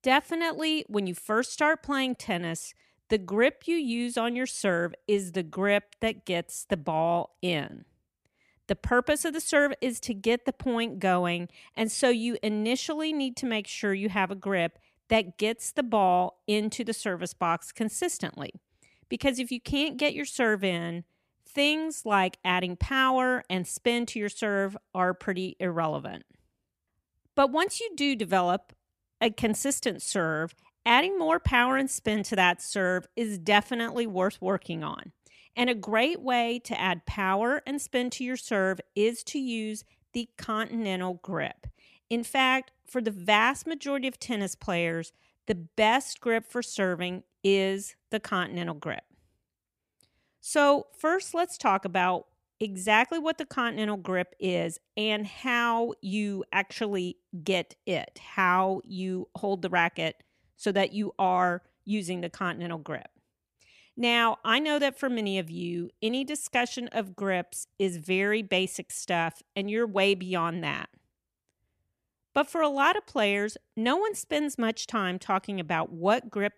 Definitely, when you first start playing tennis, the grip you use on your serve is the grip that gets the ball in. The purpose of the serve is to get the point going, and so you initially need to make sure you have a grip that gets the ball into the service box consistently. Because if you can't get your serve in, things like adding power and spin to your serve are pretty irrelevant. But once you do develop a consistent serve, Adding more power and spin to that serve is definitely worth working on. And a great way to add power and spin to your serve is to use the continental grip. In fact, for the vast majority of tennis players, the best grip for serving is the continental grip. So, first, let's talk about exactly what the continental grip is and how you actually get it, how you hold the racket so that you are using the continental grip. Now, I know that for many of you, any discussion of grips is very basic stuff and you're way beyond that. But for a lot of players, no one spends much time talking about what grip